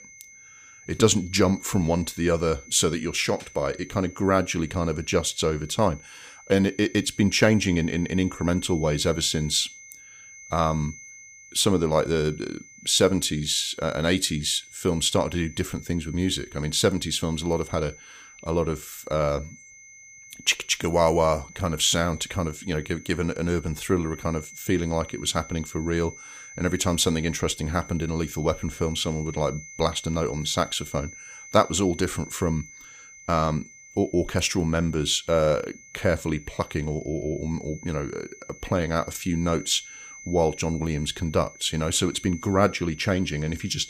It doesn't jump from one to the other so that you're shocked by it. It kind of gradually kind of adjusts over time. And it's been changing in, in, in incremental ways ever since um, some of the like the seventies and eighties films started to do different things with music. I mean, seventies films a lot of had a a lot of chikachikawa uh, kind of sound to kind of you know give, give an, an urban thriller a kind of feeling like it was happening for real. And every time something interesting happened in a lethal weapon film, someone would like blast a note on the saxophone. That was all different from. Um, Orchestral members, uh, carefully plucking or, or, or, or, you know, playing out a few notes while John Williams conducts. You know, so it's been gradually changing. And if you just